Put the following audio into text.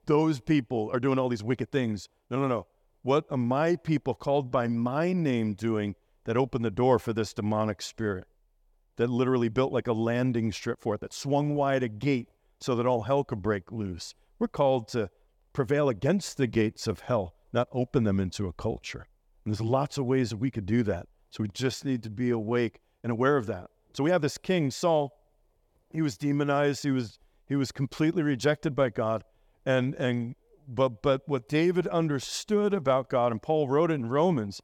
those people are doing all these wicked things." No, no, no. What are my people called by my name doing that opened the door for this demonic spirit that literally built like a landing strip for it that swung wide a gate so that all hell could break loose? We're called to prevail against the gates of hell not open them into a culture and there's lots of ways that we could do that so we just need to be awake and aware of that so we have this king saul he was demonized he was he was completely rejected by god and and but but what david understood about god and paul wrote it in romans